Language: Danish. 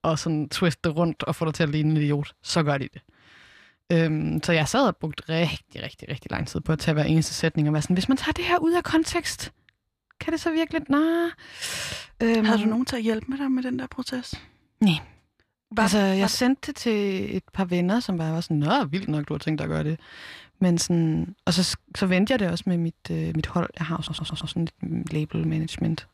og sådan twist det rundt, og få dig til at ligne en idiot, så gør de det. Øhm, så jeg sad og brugte rigtig, rigtig, rigtig lang tid på at tage hver eneste sætning og sådan, hvis man tager det her ud af kontekst, er det så virkelig, nej nah. um, Har du nogen til at hjælpe med dig med den der proces? nej altså jeg hvad? sendte det til et par venner som bare var sådan, nå, vildt nok du har tænkt dig at gøre det men sådan og så, så vendte jeg det også med mit, uh, mit hold jeg har jo sådan et label management